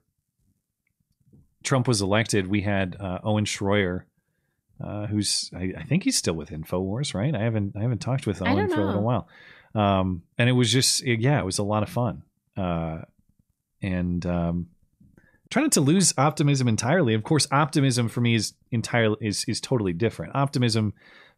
Trump was elected, we had uh Owen Schroyer, uh who's I, I think he's still with Infowars, right? I haven't I haven't talked with Owen for in a little while. Um and it was just it, yeah, it was a lot of fun. Uh and um trying not to lose optimism entirely of course optimism for me is entirely is, is totally different optimism